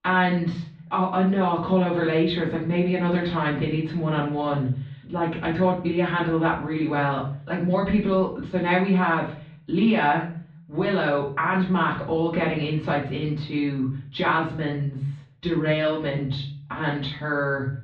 and oh, oh no, I'll call over later. It's like maybe another time they need some one on one. Like I thought Leah handled that really well. Like more people, so now we have Leah. Willow and Mac all getting insights into Jasmine's derailment and her,